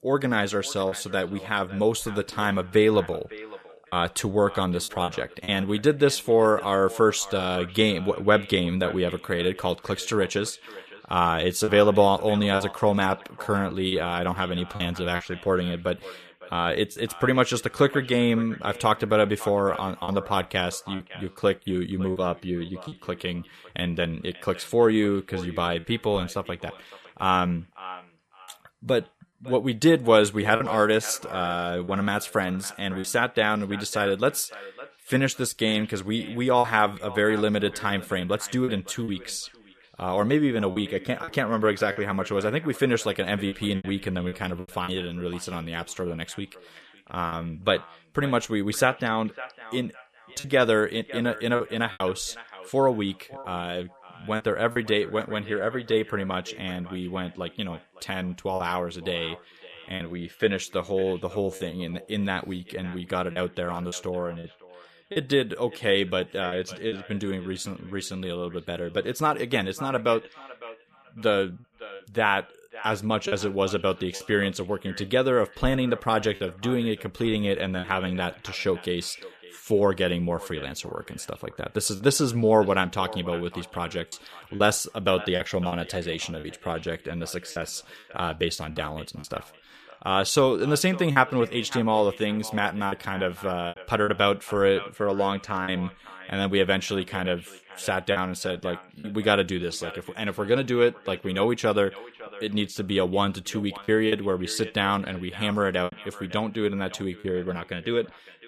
organize ourselves so that we have most of the time available uh, to work on this project. And we did this for our first uh, game, web game that we ever created called Clicks to Riches. Uh, It's available only as a Chrome app currently. uh, I don't have any plans of actually porting it, but. Uh, it's, it's pretty much just a clicker game. I've talked about it before on, on the podcast. You, you click, you you move up, you you keep clicking and then it clicks for you because you buy people and stuff like that. Um, but what we did was we had an artist, uh, one of Matt's friends, and we sat down and we decided let's finish this game because we, we all have a very limited time frame. Let's do it in two weeks. Uh, or maybe even a week i can not i can't remember exactly how much it was i think we finished like an mvp in a week and then we kind of refined it and released it on the app store the next week um, but pretty much we we sat down in together in, in a in a in a house for a week i uh, went there every day went went here every day pretty much and we went like you know 10 12 hours a day and we finished the whole the whole thing in in that week and we got it out there on the store and it it did okay, but uh, it's it's been doing recent recently a little bit better. But it's not again. It's not about the that as much as it was about the experience of working together, of planning the project, of doing it, completing it, and then having that to showcase for getting more freelancer work and stuff like that. This is this is more what I'm talking about with these projects. Less about the actual monetization of each project and the success uh, based on downloads and stuff. Uh, so, and the same thing happened with HTML. The things Matt and I kind of uh, puttered about for it for a long time, and then we eventually kind of sat down and said, "Like, we got to do this. Like, if we're, and if we're gonna do it, like we know each other, it needs to be a one to two week period where we sit down and we hammer it out. If we don't do it in that two week period, we're not gonna do it."